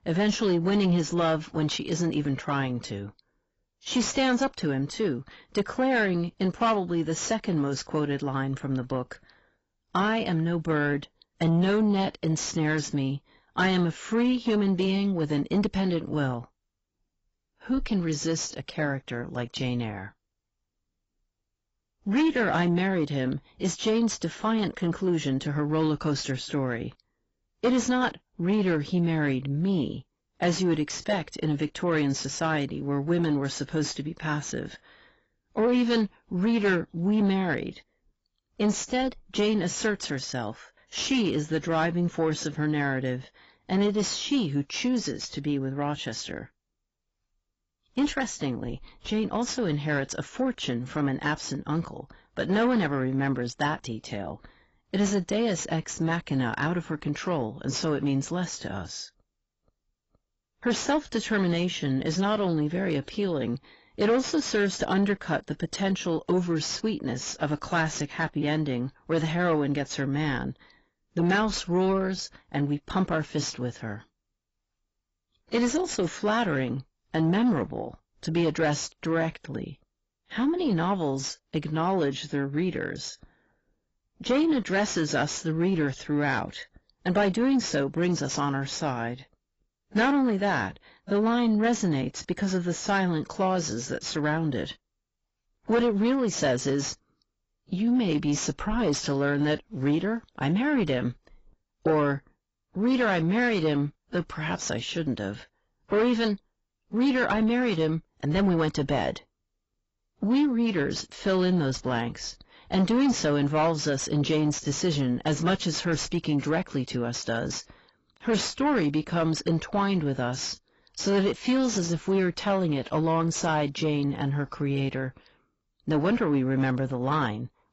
eventually winning his love when she isn't even trying to. She stands up to him, too, declaring in probably the second most quoted line from the book, I am no bird, and no net ensnares me. I am a free human being with an independent will. Who can resist a character like Jane Eyre? Reader, I married him is Jane's defiant conclusion to her roller coaster story. It is not Reader, he married me, as you would expect in a Victorian society where women were supposed to be passive, or even Reader, we married. Instead, Jane asserts herself. She is the driving force of her narrative. And it is she who chooses to be with Rochester. Interestingly, Jane also inherits a fortune from an absent uncle, but no one ever remembers that detail. It is a deus ex machina out of her control, and so it means less to us. Her self determination is not only very appealing, it also serves to undercut the potential over sweetness of a classic happy ending where the heroine gets her man. The mouse roars, and we pump our fist with her. It is also flattering and memorable to be addressed directly. How many novels acknowledge their readers? Jane addresses us, the reader, throughout, and by doing so brings us on our side. Not only that, the line resonates because of the silent clauses that surround it. What it really says is, you may be surprised to learn that, Reader, I married him. Or, Reader, I married him, though perhaps I shouldn't have. Or even, Reader, I married him, and then we went to bed. We readers fill in those blanks, and doing so involves us in Jane's decision as much as her speaking directly to us does. Her story becomes entwined with us, so that it feels as if we are telling it alongside Jane and her Creator. No wonder we remember the line.